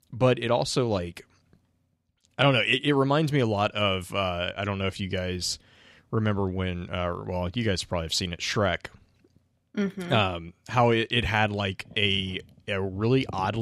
but it also like i don't know it, it reminds me a lot of uh i don't know if you guys remember when uh well you guys probably have seen it shrek mm-hmm. um how it, it had like a a really